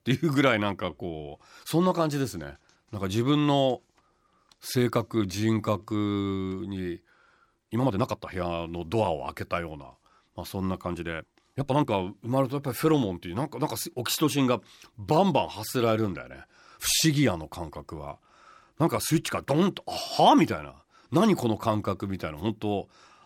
ていうぐらいなんかこうそんな感じですねなんか自分の性格人格に今までなかった部屋のドアを開けたような、まあ、そんな感じでやっぱなんか生まれるとやっぱりフェロモンっていうなんかなんかスイッチからドーンと「あはみたいな「何この感覚」みたいな本当と